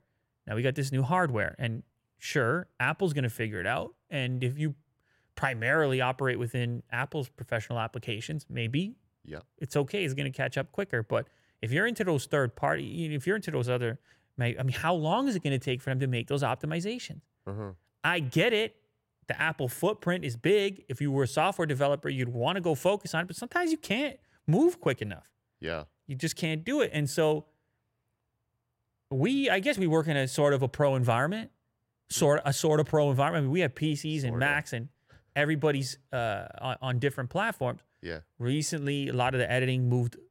now we got this new hardware and sure apple's going to figure it out and if you primarily operate within apple's professional applications maybe yeah it's okay it's going to catch up quicker but if you're into those third-party if you're into those other I mean how long is it going to take for them to make those optimizations uh-huh. I get it the Apple footprint is big if you were a software developer you'd want to go focus on it but sometimes you can't move quick enough yeah you just can't do it and so we I guess we work in a sort of a pro environment sort of, a sort of pro environment I mean, we have pcs sort and Macs it. and everybody's uh on, on different platforms yeah recently a lot of the editing moved